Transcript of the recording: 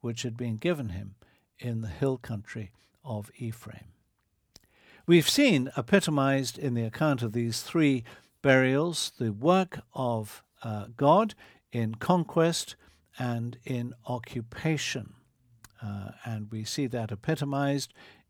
Which had been given him in the hill country of Ephraim. We've seen epitomized in the account of these three burials the work of uh, God in conquest and in occupation. Uh, and we see that epitomized